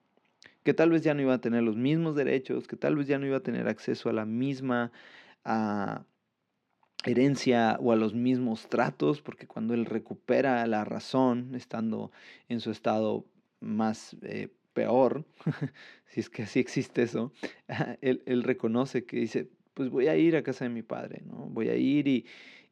que tal vez ya no iba a tener los mismos derechos, que tal vez ya no iba a tener acceso a la misma uh, herencia o a los mismos tratos, porque cuando él recupera la razón, estando en su estado más eh, peor, si es que así existe eso, él, él reconoce que dice, pues voy a ir a casa de mi padre, no voy a ir y,